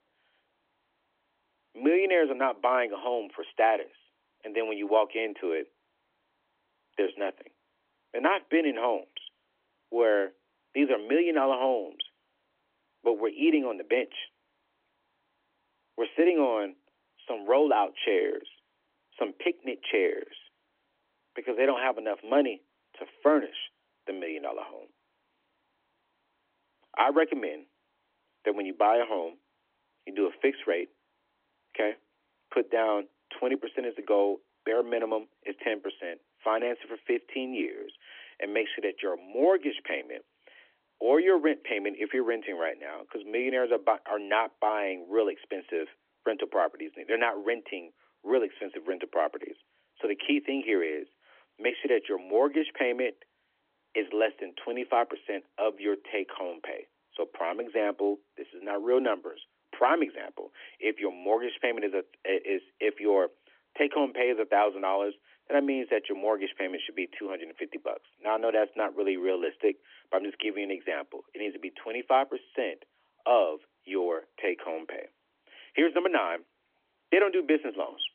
Millionaires are not buying a home for status. And then when you walk into it, there's nothing. And I've been in homes where these are million dollar homes, but we're eating on the bench. We're sitting on some rollout chairs, some picnic chairs, because they don't have enough money to furnish the million dollar home. I recommend that when you buy a home, you do a fixed rate, okay? Put down 20% as a goal, bare minimum is 10%, finance it for 15 years, and make sure that your mortgage payment. Or your rent payment, if you're renting right now, because millionaires are, bu- are not buying real expensive rental properties. They're not renting real expensive rental properties. So the key thing here is make sure that your mortgage payment is less than twenty five percent of your take home pay. So prime example, this is not real numbers. Prime example, if your mortgage payment is a is if your Take home pay is $1,000, then that means that your mortgage payment should be 250 bucks. Now, I know that's not really realistic, but I'm just giving you an example. It needs to be 25% of your take home pay. Here's number nine they don't do business loans.